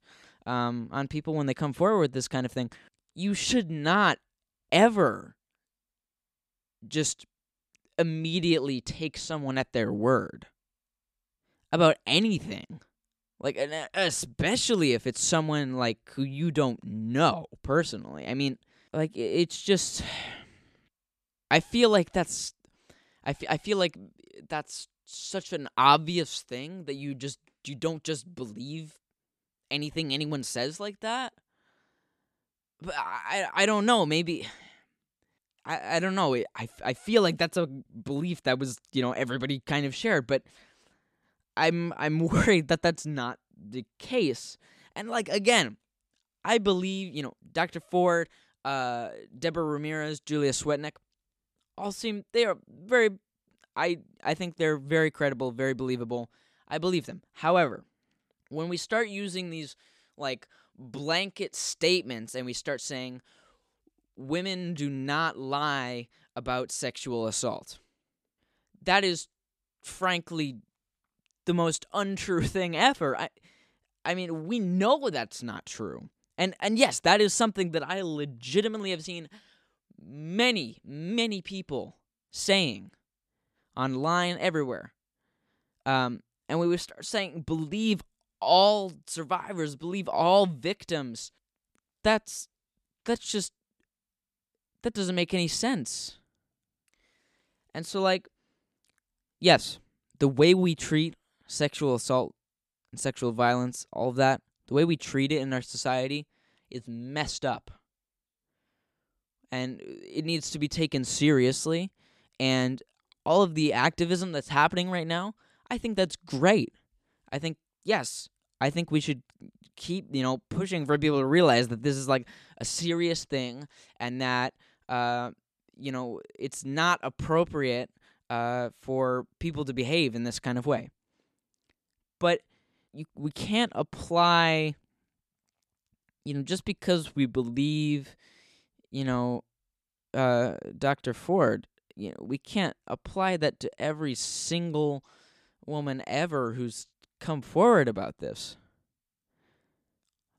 on people when they come forward with this kind of thing you should not ever just immediately take someone at their word about anything like especially if it's someone like who you don't know personally I mean like it's just I feel like that's I feel like that's such an obvious thing that you just you don't just believe anything anyone says like that but i, I don't know maybe i, I don't know I, I feel like that's a belief that was you know everybody kind of shared but i'm I'm worried that that's not the case and like again i believe you know dr ford uh, deborah ramirez julia swetnick all seem they are very i i think they're very credible very believable I believe them. However, when we start using these like blanket statements and we start saying women do not lie about sexual assault. That is frankly the most untrue thing ever. I I mean, we know that's not true. And and yes, that is something that I legitimately have seen many many people saying online everywhere. Um and we would start saying believe all survivors, believe all victims, that's that's just that doesn't make any sense. And so, like, yes, the way we treat sexual assault and sexual violence, all of that, the way we treat it in our society is messed up. And it needs to be taken seriously. And all of the activism that's happening right now. I think that's great. I think yes. I think we should keep you know pushing for people to realize that this is like a serious thing and that uh, you know it's not appropriate uh, for people to behave in this kind of way. But you, we can't apply you know just because we believe you know uh, Dr. Ford you know we can't apply that to every single woman ever who's come forward about this